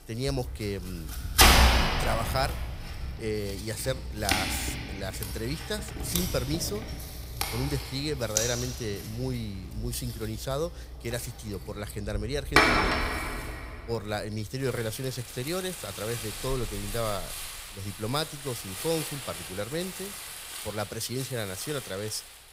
Teníamos que mm, trabajar eh, y hacer las, las entrevistas sin permiso, con un despliegue verdaderamente muy, muy sincronizado, que era asistido por la Gendarmería Argentina, por la, el Ministerio de Relaciones Exteriores, a través de todo lo que brindaba los diplomáticos y el cónsul, particularmente. Por la Presidencia de la Nación, a través